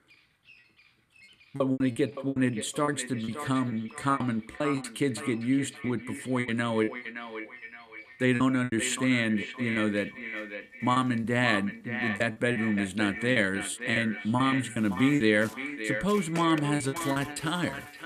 But when it get when it starts to become commonplace, kids get used to it. Before you know it, they don't understand. You know that mom and dad, that bedroom is not theirs, and mom's gonna be there. Suppose mom has a flat tire.